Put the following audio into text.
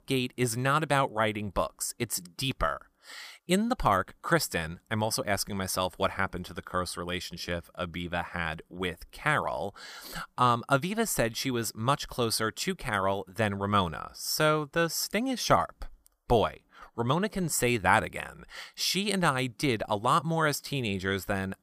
is not about writing books. It's deeper. In the park, Kristen, I'm also asking myself what happened to the curse relationship Aviva had with Carol. Um, Aviva said she was much closer to Carol than Ramona, so the sting is sharp. Boy, Ramona can say that again. She and I did a lot more as teenagers than